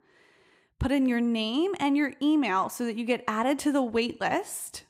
put in your name and your email so that you get added to the wait list